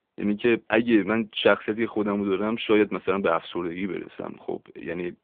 یعنی که اگه من شخصیتی خودم رو دارم شاید مثلا به افسردگی برسم خب یعنی